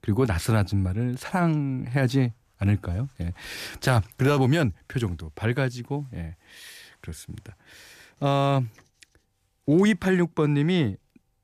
그리고 낯선 아줌마를 사랑해야지. 아닐까요? 예. 자, 그러다 보면 표정도 밝아지고, 예. 그렇습니다. 아, 5286번님이